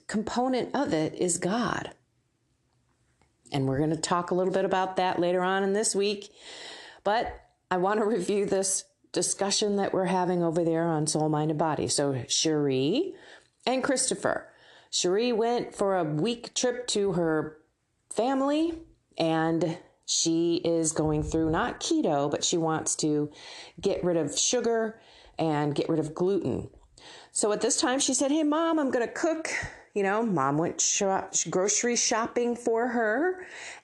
component of it is God. And we're gonna talk a little bit about that later on in this week. But I wanna review this discussion that we're having over there on Soul, Mind, and Body. So, Cherie and Christopher. Cherie went for a week trip to her family and she is going through not keto, but she wants to get rid of sugar and get rid of gluten. So at this time, she said, Hey, mom, I'm going to cook. You know, mom went sh- grocery shopping for her